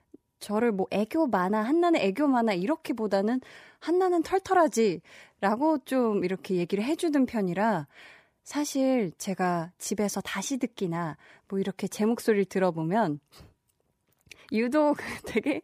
저를 뭐 애교 많아, 한나는 애교 많아, 이렇게 보다는 한나는 털털하지라고 좀 이렇게 얘기를 해주던 편이라 사실 제가 집에서 다시 듣기나 뭐 이렇게 제 목소리를 들어보면 유독 되게